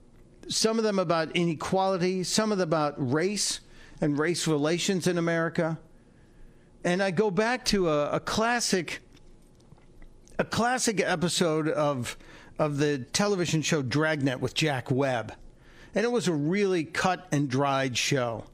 some of them about inequality, some of them about race and race relations in America, and I go back to a, a classic, a classic episode of of the television show Dragnet with Jack Webb, and it was a really cut and dried show.